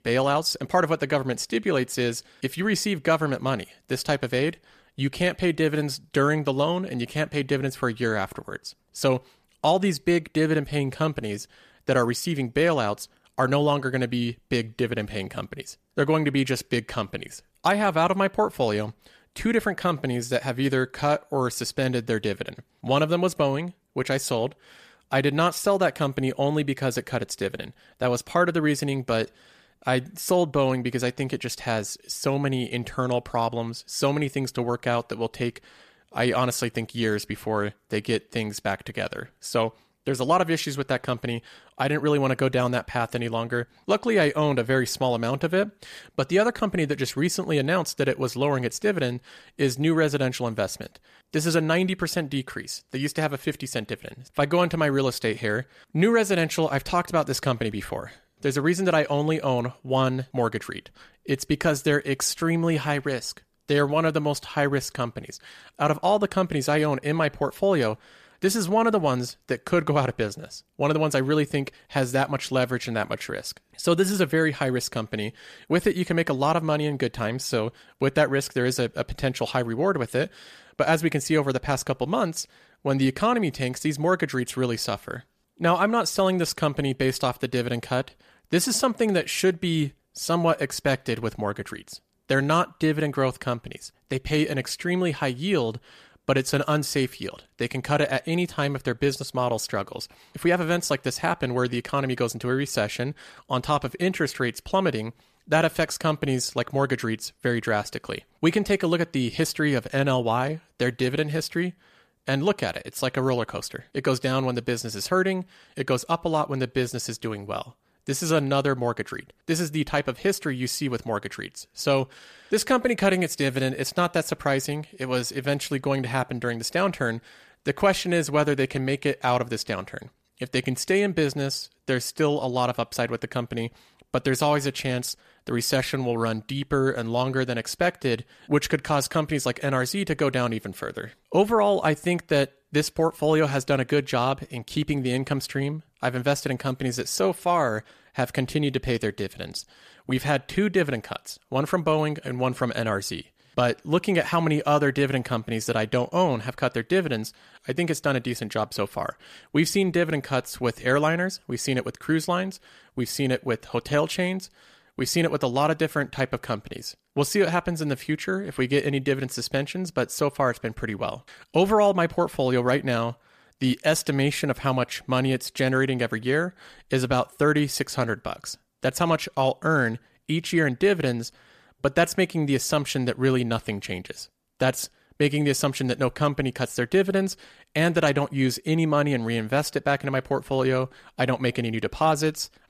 bailouts and part of what the government stipulates is if you receive government money this type of aid you can't pay dividends during the loan and you can't pay dividends for a year afterwards so all these big dividend paying companies that are receiving bailouts are no longer going to be big dividend paying companies they're going to be just big companies i have out of my portfolio Two different companies that have either cut or suspended their dividend. One of them was Boeing, which I sold. I did not sell that company only because it cut its dividend. That was part of the reasoning, but I sold Boeing because I think it just has so many internal problems, so many things to work out that will take, I honestly think, years before they get things back together. So, there's a lot of issues with that company. I didn't really want to go down that path any longer. Luckily, I owned a very small amount of it. But the other company that just recently announced that it was lowering its dividend is New Residential Investment. This is a 90% decrease. They used to have a 50 cent dividend. If I go into my real estate here, New Residential, I've talked about this company before. There's a reason that I only own one mortgage rate, it's because they're extremely high risk. They are one of the most high risk companies. Out of all the companies I own in my portfolio, this is one of the ones that could go out of business. One of the ones I really think has that much leverage and that much risk. So, this is a very high risk company. With it, you can make a lot of money in good times. So, with that risk, there is a, a potential high reward with it. But as we can see over the past couple of months, when the economy tanks, these mortgage rates really suffer. Now, I'm not selling this company based off the dividend cut. This is something that should be somewhat expected with mortgage rates. They're not dividend growth companies, they pay an extremely high yield but it's an unsafe yield they can cut it at any time if their business model struggles if we have events like this happen where the economy goes into a recession on top of interest rates plummeting that affects companies like mortgage rates very drastically we can take a look at the history of nly their dividend history and look at it it's like a roller coaster it goes down when the business is hurting it goes up a lot when the business is doing well this is another mortgage read. This is the type of history you see with mortgage reads. So, this company cutting its dividend, it's not that surprising. It was eventually going to happen during this downturn. The question is whether they can make it out of this downturn. If they can stay in business, there's still a lot of upside with the company, but there's always a chance the recession will run deeper and longer than expected, which could cause companies like NRZ to go down even further. Overall, I think that this portfolio has done a good job in keeping the income stream. I've invested in companies that so far have continued to pay their dividends. We've had two dividend cuts, one from Boeing and one from NRC. But looking at how many other dividend companies that I don't own have cut their dividends, I think it's done a decent job so far. We've seen dividend cuts with airliners, we've seen it with cruise lines, we've seen it with hotel chains, we've seen it with a lot of different type of companies. We'll see what happens in the future if we get any dividend suspensions, but so far it's been pretty well. Overall my portfolio right now the estimation of how much money it's generating every year is about 3600 bucks. That's how much I'll earn each year in dividends, but that's making the assumption that really nothing changes. That's making the assumption that no company cuts their dividends and that I don't use any money and reinvest it back into my portfolio. I don't make any new deposits.